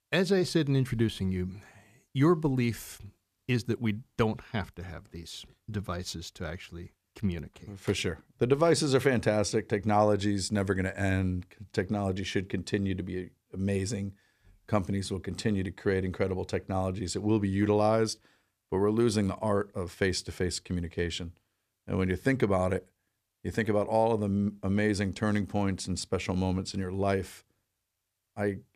as i said in introducing you, your belief is that we don't have to have these devices to actually communicate. for sure. the devices are fantastic. technology is never going to end. technology should continue to be amazing. companies will continue to create incredible technologies that will be utilized. but we're losing the art of face-to-face communication. and when you think about it, you think about all of the amazing turning points and special moments in your life. I